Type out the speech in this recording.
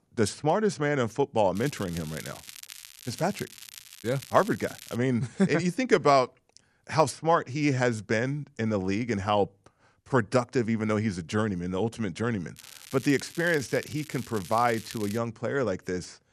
the smartest man in football I'm mentoring him right now. It's Patrick, yeah, Harvard guy. I mean, if you think about. How smart he has been in the league and how productive, even though he's a journeyman, the ultimate journeyman. But the experience that he can provide to a young player like this